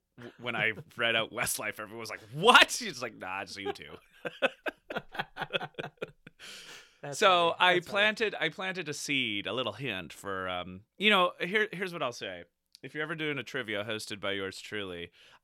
when I read out Westlife, everyone was like, "What?" It's like, nah, it's you two. So funny. I That's planted, funny. I planted a seed, a little hint for, um, you know, here, here's what I'll say. If you're ever doing a trivia hosted by yours truly,